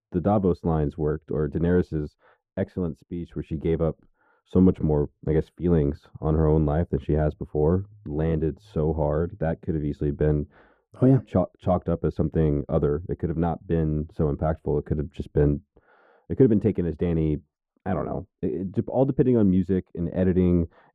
the Davos lines worked, or Daenerys's excellent speech, where she gave up so much more, I guess, feelings on her own life than she has before. Landed so hard that could have easily been, oh yeah, ch- chalked up as something other. It could have not been so impactful. It could have just been. It could have been taken as Danny. I don't know. It, it, all depending on music and editing